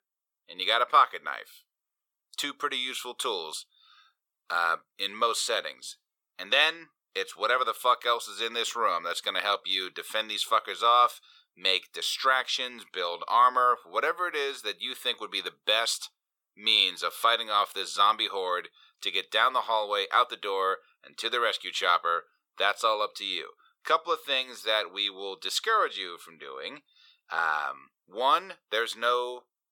and you got a pocket knife, two pretty useful tools uh, in most settings. And then. It's whatever the fuck else is in this room that's going to help you defend these fuckers off, make distractions, build armor, whatever it is that you think would be the best means of fighting off this zombie horde to get down the hallway, out the door, and to the rescue chopper, that's all up to you. Couple of things that we will discourage you from doing. Um, one, there's no